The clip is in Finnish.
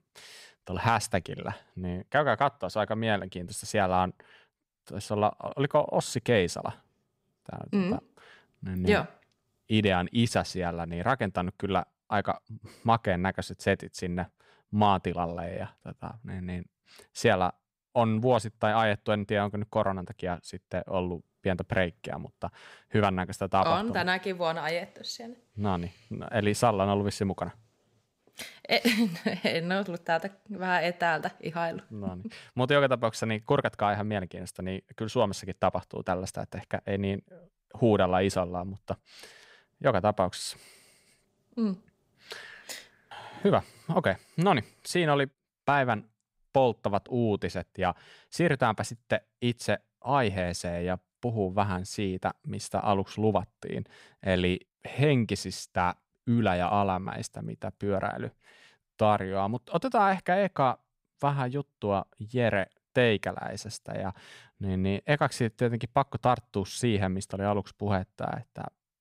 tuolla hashtagillä. Niin käykää katsoa, se on aika mielenkiintoista. Siellä on olla, oliko Ossi Keisala, tämä, mm. niin, idean isä siellä, niin rakentanut kyllä aika makeen näköiset setit sinne maatilalle. Ja, tota, niin, niin. siellä on vuosittain ajettu, en tiedä onko nyt koronan takia sitten ollut pientä breikkiä, mutta hyvän näköistä tapahtumaa. On tänäkin vuonna ajettu siellä. niin, no, eli sallan on ollut vissi mukana. En ne tullut täältä vähän etäältä ihailu. Noniin. Mutta joka tapauksessa niin kurkatkaa ihan mielenkiintoista, niin kyllä Suomessakin tapahtuu tällaista, että ehkä ei niin huudella isollaan, mutta joka tapauksessa. Mm. Hyvä, okei. Okay. No niin, siinä oli päivän polttavat uutiset ja siirrytäänpä sitten itse aiheeseen ja puhun vähän siitä, mistä aluksi luvattiin, eli henkisistä ylä- ja alamäistä, mitä pyöräily tarjoaa. Mutta otetaan ehkä eka vähän juttua Jere Teikäläisestä. Ja niin, niin ekaksi tietenkin pakko tarttua siihen, mistä oli aluksi puhetta, että